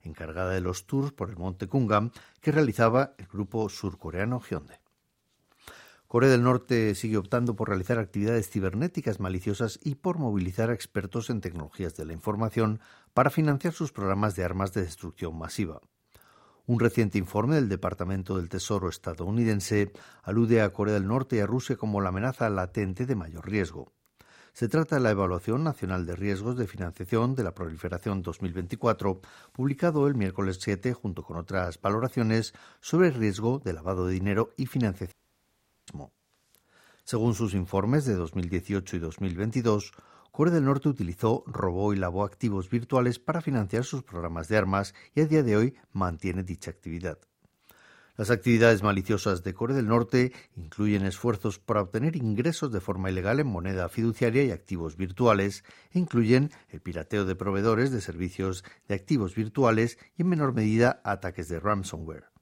encargada de los tours por el Monte Kumgang que realizaba el grupo surcoreano Hyundai. Corea del Norte sigue optando por realizar actividades cibernéticas maliciosas y por movilizar a expertos en tecnologías de la información para financiar sus programas de armas de destrucción masiva. Un reciente informe del Departamento del Tesoro estadounidense alude a Corea del Norte y a Rusia como la amenaza latente de mayor riesgo. Se trata de la Evaluación Nacional de Riesgos de Financiación de la Proliferación 2024, publicado el miércoles 7, junto con otras valoraciones sobre el riesgo de lavado de dinero y financiación terrorismo. Según sus informes de 2018 y 2022, corea del norte utilizó robó y lavó activos virtuales para financiar sus programas de armas y a día de hoy mantiene dicha actividad las actividades maliciosas de corea del norte incluyen esfuerzos para obtener ingresos de forma ilegal en moneda fiduciaria y activos virtuales e incluyen el pirateo de proveedores de servicios de activos virtuales y en menor medida ataques de ransomware